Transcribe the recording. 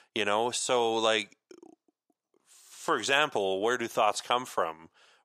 you know so like for example, where do thoughts come from,